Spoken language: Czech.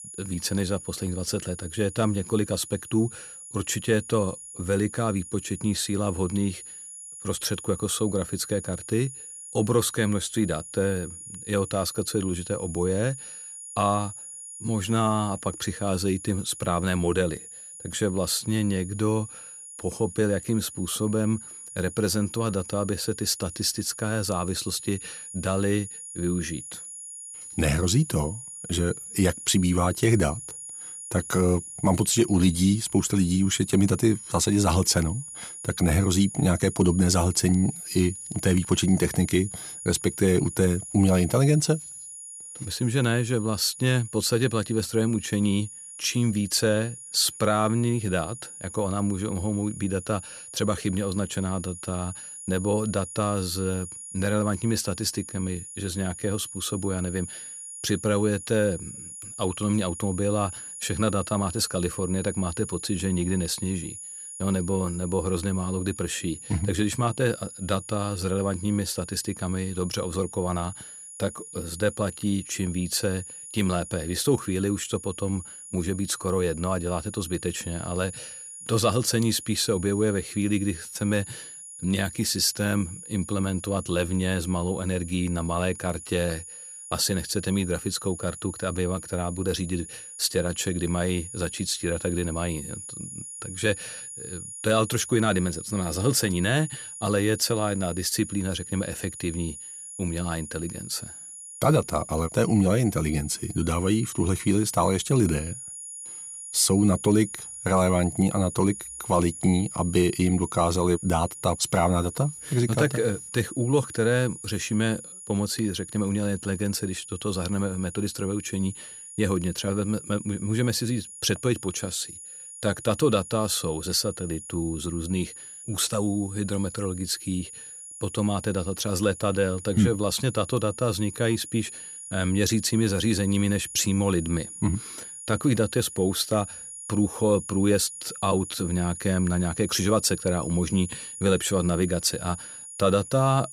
více než za posledních 20 let. Takže je tam několik aspektů. Určitě je to veliká výpočetní síla vhodných prostředků, jako jsou grafické karty. Obrovské množství dat. To je, je otázka, co je důležité oboje. A Možná a pak přicházejí ty správné modely. Takže vlastně někdo pochopil, jakým způsobem reprezentovat data, aby se ty statistické závislosti dali využít. Nehrozí to, že jak přibývá těch dat, tak uh, mám pocit, že u lidí, spousta lidí už je těmi daty v zásadě zahlceno, tak nehrozí nějaké podobné zahlcení i u té výpočetní techniky, respektive u té umělé inteligence? Myslím, že ne, že vlastně v podstatě platí ve strojem učení čím více správných dat, jako ona může být data, třeba chybně označená data, nebo data s nerelevantními statistikami, že z nějakého způsobu, já nevím, připravujete autonomní automobil a všechna data máte z Kalifornie, tak máte pocit, že nikdy nesněží, jo, nebo, nebo hrozně málo kdy prší. Mm-hmm. Takže když máte data s relevantními statistikami dobře obzorkovaná, tak zde platí čím více, tím lépe. V jistou chvíli už to potom může být skoro jedno a děláte to zbytečně, ale to zahlcení spíš se objevuje ve chvíli, kdy chceme nějaký systém implementovat levně s malou energií na malé kartě. Asi nechcete mít grafickou kartu, která, býva, která bude řídit stěrače, kdy mají začít stírat a kdy nemají. Takže to je ale trošku jiná dimenze. To znamená zahlcení ne, ale je celá jedna disciplína, řekněme, efektivní umělá inteligence. Ta data, ale té umělé inteligenci, dodávají v tuhle chvíli stále ještě lidé, jsou natolik relevantní a natolik kvalitní, aby jim dokázali dát ta správná data? No tak těch úloh, které řešíme pomocí, řekněme, umělé inteligence, když toto zahrneme v strojového učení, je hodně. Třeba me, můžeme si říct, předpojit počasí. Tak tato data jsou ze satelitů, z různých ústavů hydrometeorologických, Potom máte data třeba z letadel, takže hmm. vlastně tato data vznikají spíš měřícími zařízeními než přímo lidmi. Hmm. Takových dat je spousta, průchod, průjezd aut v nějakém, na nějaké křižovatce, která umožní vylepšovat navigaci. A ta data,